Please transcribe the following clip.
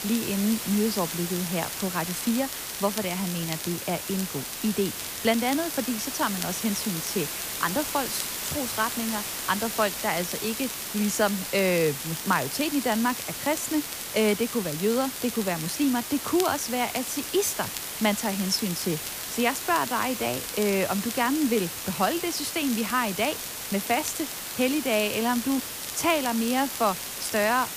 lige inden nyhedsoplækket her på Radio 4, hvorfor det er, at han mener, at det er en god idé. Blandt andet fordi så tager man også hensyn til andre folks trosretninger, andre folk, der er altså ikke ligesom øh, majoriteten i Danmark er kristne. Øh, det kunne være jøder, det kunne være muslimer, det kunne også være ateister, man tager hensyn til. Så jeg spørger dig i dag, Øh, om du gerne vil beholde det system, vi har i dag med faste helligdage eller om du taler mere for større